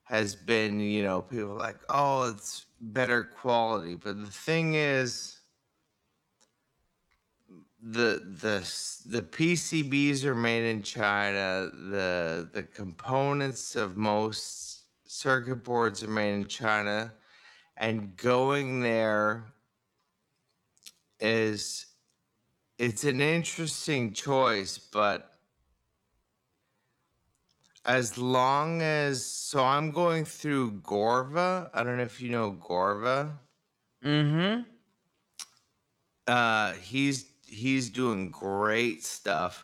has been, you know, people are like, oh, it's better quality. But the thing is, the, the, the PCBs are made in China. The, the components of most circuit boards are made in China. And going there is, it's an interesting choice. But as long as, so I'm going through Gorva. I don't know if you know Gorva. Mm-hmm. Uh, he's, he's doing great stuff,